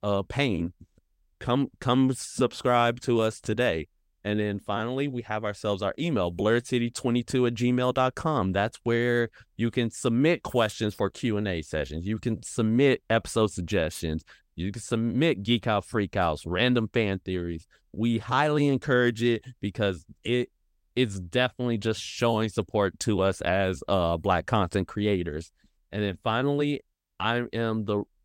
uh pain Come come subscribe to us today. And then finally, we have ourselves our email, blurredcity22 at gmail.com. That's where you can submit questions for QA sessions. You can submit episode suggestions. You can submit geek out freak outs, random fan theories. We highly encourage it because it is definitely just showing support to us as uh black content creators. And then finally, I am the